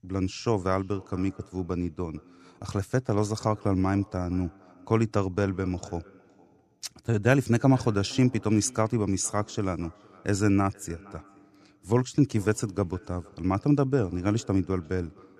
בלנשו ואלבר קמי כתבו בנידון. אך לפתע לא זכר כלל מה הם טענו. כל התערבל במוחו. אתה יודע, לפני כמה חודשים פתאום נזכרתי במשחק שלנו. איזה נאצי אתה. וולקשטיין כיווץ את גבותיו. על מה אתה מדבר? נראה לי שאתה מתבלבל.